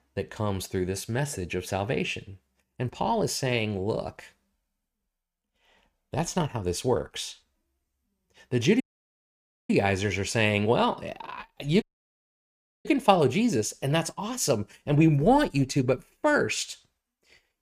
that comes through this message of salvation. And Paul is saying, look, that's not how this works. The Judaizers are saying, well, you can follow Jesus and that's awesome and we want you to, but first